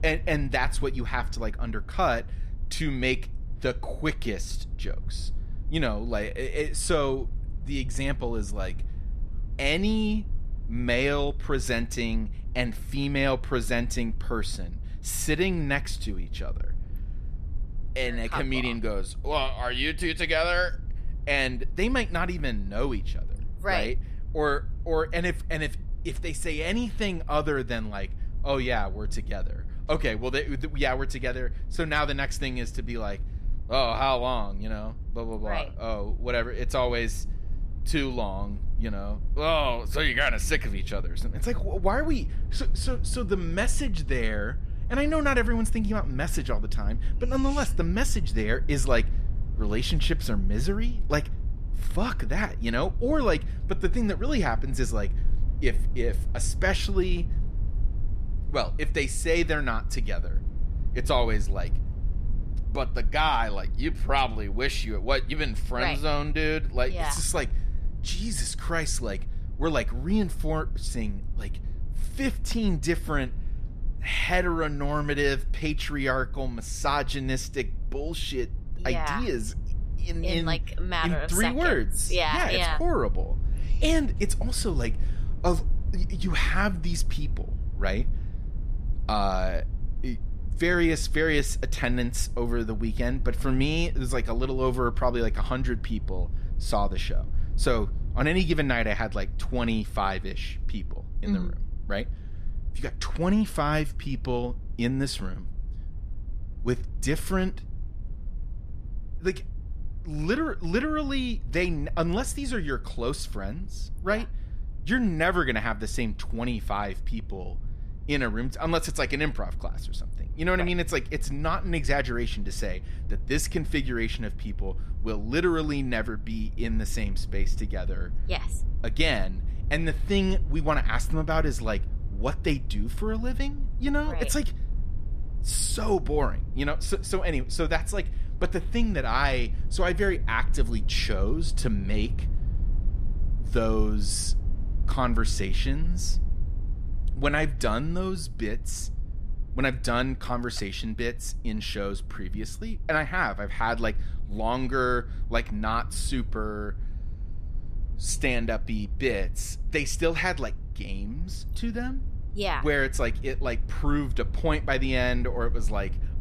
and and that's what you have to like undercut to make the quickest jokes. You know, like, so the example is like any male presenting and female presenting person sitting next to each other, and a comedian goes, Well, are you two together? And they might not even know each other. Right. right? Or, or, and if, and if, if they say anything other than like, Oh, yeah, we're together. Okay. Well, they, yeah, we're together. So now the next thing is to be like, Oh, how long, you know? Blah blah blah. Right. Oh, whatever. It's always too long, you know. Oh, so you're kind of sick of each other. Or it's like, why are we? So, so, so the message there, and I know not everyone's thinking about message all the time, but nonetheless, the message there is like relationships are misery. Like, fuck that, you know. Or like, but the thing that really happens is like, if, if especially, well, if they say they're not together, it's always like but the guy like you probably wish you at what you've been friend zone, right. dude. Like, yeah. it's just like, Jesus Christ. Like we're like reinforcing like 15 different heteronormative patriarchal misogynistic bullshit yeah. ideas in, in, in like matter in of three seconds. words. Yeah. yeah it's yeah. horrible. And it's also like, of you have these people, right? Uh, various various attendance over the weekend but for me it was like a little over probably like 100 people saw the show so on any given night i had like 25ish people in mm-hmm. the room right if you got 25 people in this room with different like liter- literally they unless these are your close friends right you're never going to have the same 25 people in a room, unless it's like an improv class or something. You know what right. I mean? It's like, it's not an exaggeration to say that this configuration of people will literally never be in the same space together yes. again. And the thing we want to ask them about is like what they do for a living, you know? Right. It's like so boring. You know, so so anyway, so that's like, but the thing that I so I very actively chose to make those conversations. When I've done those bits, when I've done conversation bits in shows previously, and I have, I've had like longer, like not super stand-up bits, they still had like games to them. Yeah. Where it's like it like proved a point by the end, or it was like,